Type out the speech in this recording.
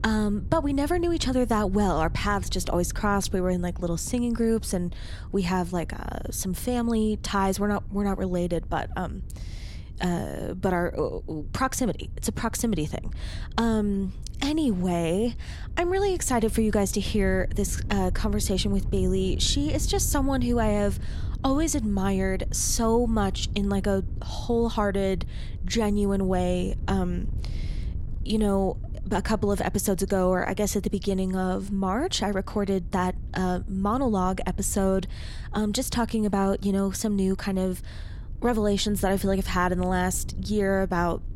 um, but we never knew each other that well our paths just always crossed we were in like little singing groups and we have like uh, some family ties we're not we're not related but um uh but our uh, proximity it's a proximity thing um anyway i'm really excited for you guys to hear this uh conversation with bailey she is just someone who i have always admired so much in like a wholehearted genuine way um you know a couple of episodes ago or i guess at the beginning of march i recorded that uh monologue episode um just talking about you know some new kind of revelations that i feel like i've had in the last year about